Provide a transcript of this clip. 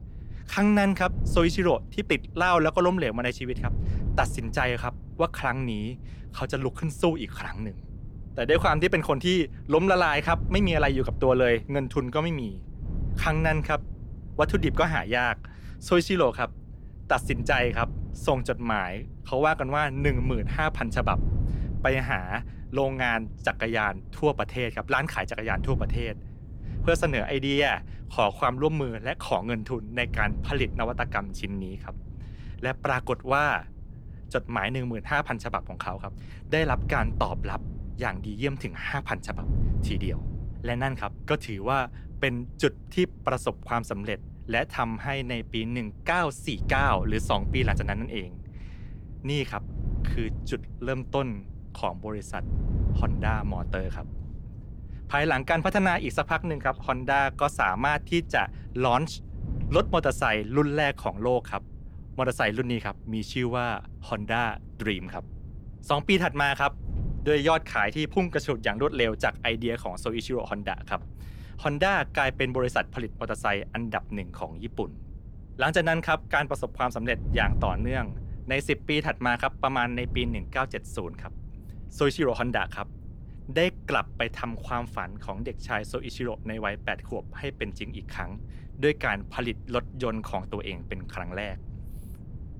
ครั้งนั้นครับโซยิชิโร่ที่ติดเหล้าแล้วก็ล้มเหลวมาในชีวิตครับตัดสินใจครับว่าครั้งนี้เขาจะลุกขึ้นสู้อีกครั้งหนึ่งแต่ด้วยความที่เป็นคนที่ล้มละลายครับไม่มีอะไรอยู่กับตัวเลยเงินทุนก็ไม่มีครั้งนั้นครับวัตถุดิบก็หายากโซยิชิโรครับตัดสินใจครับส่งจดหมายเขาว่ากันว่า15,000ฉบับไปหาโรงงานจักรยานทั่วประเทศครับร้านขายจักรยานทั่วประเทศเพื่อเสนอไอเดียขอความร่วมมือและขอเงินทุนในการผลิตนวัตกรรมชิ้นนี้ครับและปรากฏว่าจดหมาย15,000ฉบับของเขาครับได้รับการตอบรับอย่างดีเยี่ยมถึง5000ฉบับทีเดียวและนั่นครับก็ถือว่าเป็นจุดที่ประสบความสำเร็จและทำให้ในปี1949หรือ2ปีหลังจากนั้นนั่นเองนี่ครับคือจุดเริ่มต้นของบริษัท Honda Motor ครับภายหลังการพัฒนาอีกสักพักหนึ่งครับ Honda ก็สามารถที่จะ launch ล a u n c h รถมอเตอร์ไซค์รุ่นแรกของโลกครับมอเตอร์ไซค์รุ่นนี้ครับมีชื่อว่า Honda Dream ครับ2ปีถัดมาครับด้วยยอดขายที่พุ่งกระฉุดอย่างรวดเร็วจากไอเดียของโซอิชิโร่ฮอนดะครับฮอนด้ากลายเป็นบริษัทผลิตมอเตอรซค์อันดับหนึ่งของญี่ปุ่นหลังจากนั้นครับการประสบความสําเร็จอย่างต่อเนื่องใน10ปีถัดมาครับประมาณในปี1970ครับโซอิชิโร่ฮอนดะครับได้กลับไปทําความฝันของเด็กชายโซอิชิโร่ในวัย8ขวบให้เป็นจริงอีกครั้งด้วยการผลิตรถยนต์ของตัวเองเป็นครั้งแรก